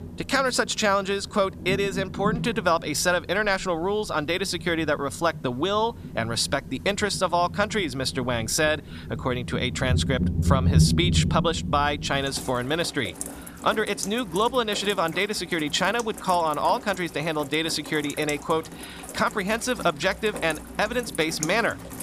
To counter such challenges, quote, it is important to develop a set of international rules on data security that reflect the will and respect the interests of all countries, Mr. Wang said, according to a transcript from his speech published by China's foreign ministry. Under its new global initiative on data security, China would call on all countries to handle data security in a, quote, comprehensive, objective, and evidence-based manner.